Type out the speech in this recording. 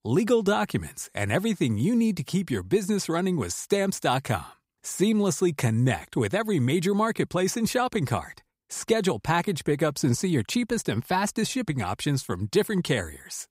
legal documents, and everything you need to keep your business running with Stamps.com seamlessly connect with every major marketplace and shopping cart. Schedule package pickups and see your cheapest and fastest shipping options from different carriers.